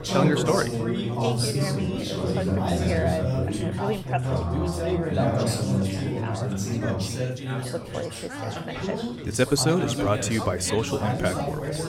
telling your story. Thank you, Jeremy. It was a pleasure to be here. I'm uh, really impressed with the community you've built around social impact and uh, look forward to staying connected. This episode is brought to you by Social Impact World,